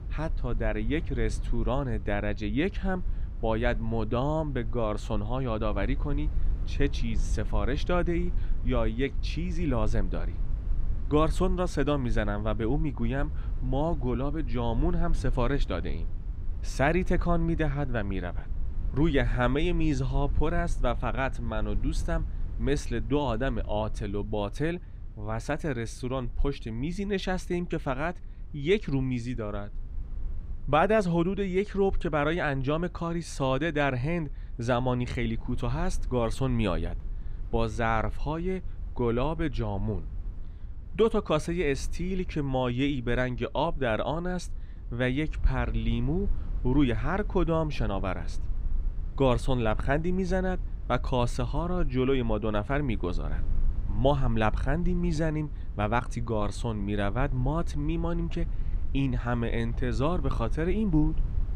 حتی در یک رستوران درجه یک هم باید مدام به گارسون ها یادآوری کنی چه چیز سفارش داده ای یا یک چیزی لازم داری گارسون را صدا میزنم و به او میگویم ما گلاب جامون هم سفارش داده ایم سری تکان می دهد و می رود روی همه میزها پر است و فقط من و دوستم مثل دو آدم عاطل و باطل وسط رستوران پشت میزی نشسته ایم که فقط یک رومیزی دارد بعد از حدود یک روب که برای انجام کاری ساده در هند زمانی خیلی کوتاه است گارسون می آید با ظرف گلاب جامون دو تا کاسه استیل که مایعی به رنگ آب در آن است و یک پر لیمو روی هر کدام شناور است گارسون لبخندی میزند و کاسه ها را جلوی ما دو نفر میگذارد. ما هم لبخندی میزنیم و وقتی گارسون میرود مات میمانیم که این همه انتظار به خاطر این بود.